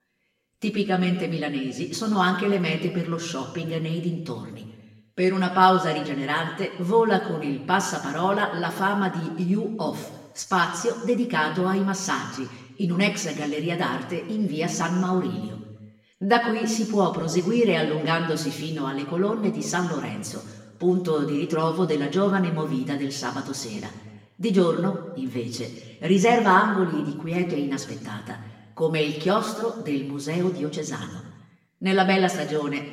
Tipicamente milanesi, sono anche le mete per lo shopping nei dintorni. Per una pausa rigenerante vola con il passaparola la fama di U-Off, spazio dedicato ai massaggi, in un'ex galleria d'arte in via San Maurilio. Da qui si può proseguire allungandosi fino alle colonne di San Lorenzo, punto di ritrovo della giovane movida del sabato sera. Di giorno, invece, riserva angoli di quiete inaspettata, come il chiostro del Museo Diocesano. Nella bella stagione,